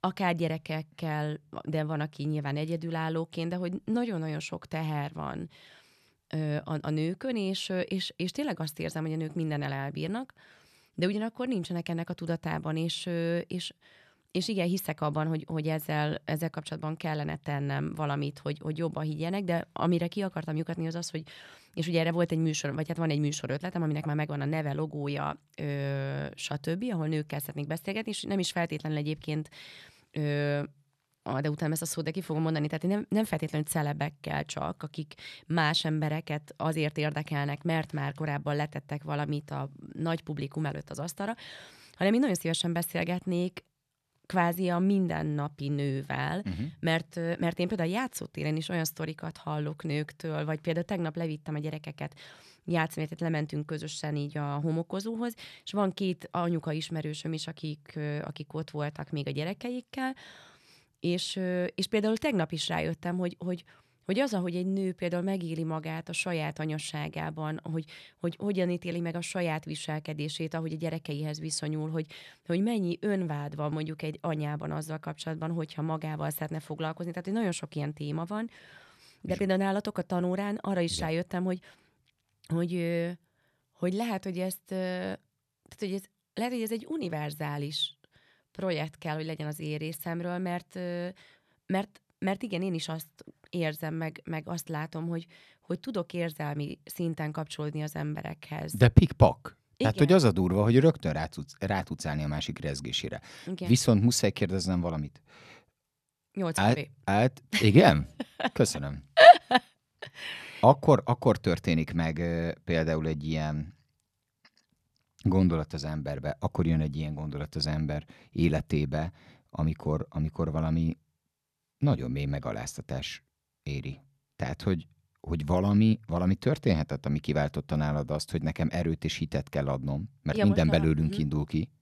akár gyerekekkel, de van, aki nyilván egyedülállóként, de hogy nagyon-nagyon sok teher van ö, a, a, nőkön, és, és, és, tényleg azt érzem, hogy a nők minden el elbírnak, de ugyanakkor nincsenek ennek a tudatában, és, ö, és, és igen, hiszek abban, hogy, hogy ezzel, ezzel kapcsolatban kellene tennem valamit, hogy, hogy jobban higgyenek, de amire ki akartam nyugatni, az az, hogy és ugye erre volt egy műsor, vagy hát van egy műsor ötletem, aminek már megvan a neve, logója, ö, stb., ahol nőkkel szeretnék beszélgetni, és nem is feltétlenül egyébként Ö, de utána ezt a szót, de ki fogom mondani. Tehát én nem, nem feltétlenül celebekkel csak, akik más embereket azért érdekelnek, mert már korábban letettek valamit a nagy publikum előtt az asztalra, hanem én nagyon szívesen beszélgetnék kvázi a mindennapi nővel, uh-huh. mert mert én például a játszótéren is olyan sztorikat hallok nőktől, vagy például tegnap levittem a gyerekeket játszani, lementünk közösen így a homokozóhoz, és van két anyuka ismerősöm is, akik, akik ott voltak még a gyerekeikkel, és és például tegnap is rájöttem, hogy, hogy hogy az, ahogy egy nő például megéli magát a saját anyasságában, hogy, hogy hogyan ítéli meg a saját viselkedését, ahogy a gyerekeihez viszonyul, hogy, hogy mennyi önvád van mondjuk egy anyában azzal kapcsolatban, hogyha magával szeretne foglalkozni. Tehát, hogy nagyon sok ilyen téma van. De És például nálatok a tanórán arra is rájöttem, hogy, hogy, hogy lehet, hogy ezt, tehát, hogy ez, lehet, hogy ez egy univerzális projekt kell, hogy legyen az érészemről, mert, mert, mert igen, én is azt érzem, meg, meg azt látom, hogy, hogy tudok érzelmi szinten kapcsolódni az emberekhez. De pikpak. Tehát, hogy az a durva, hogy rögtön rá állni a másik rezgésére. Viszont muszáj kérdeznem valamit. Nyolc Át, hát, Igen? Köszönöm. Akkor, akkor, történik meg például egy ilyen gondolat az emberbe, akkor jön egy ilyen gondolat az ember életébe, amikor, amikor valami nagyon mély megaláztatás Éri. Tehát, hogy, hogy valami, valami történhetett, ami kiváltotta nálad azt, hogy nekem erőt és hitet kell adnom, mert ja, minden belőlünk hih. indul ki?